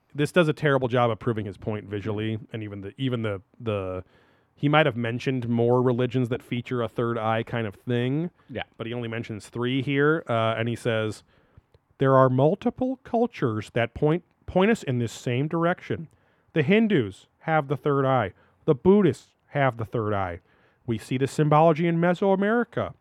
this does a terrible job of proving his point visually, and even the even the the, he might have mentioned more religions that feature a third eye kind of thing, yeah. But he only mentions three here, uh, and he says, there are multiple cultures that point point us in this same direction. The Hindus have the third eye. The Buddhists have the third eye. We see the symbology in Mesoamerica.